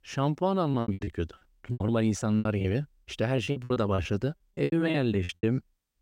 şampuan almam gerekiyordu. Normal insanlar gibi. İşte her şey burada başladı. Evime yerleştim.